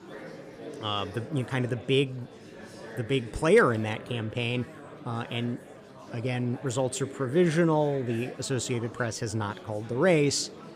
uh, the, you know, kind of the big, the big player in that campaign. Uh, and again, results are provisional. the associated press has not called the race,